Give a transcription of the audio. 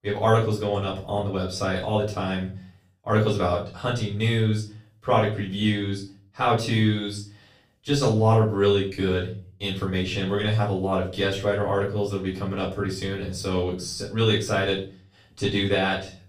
have articles going up on the website all the time. Articles about hunting news, product reviews, how-tos, just a lot of really good information. We're going to have a lot of guest writer articles that will be coming up pretty soon and so really excited to do that.